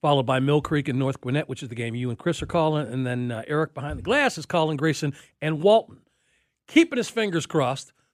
by Mill Creek and North Gwinnett, which is the game you and Chris are calling. And then uh, Eric behind the glass is calling Grayson. And Walton, keeping his fingers crossed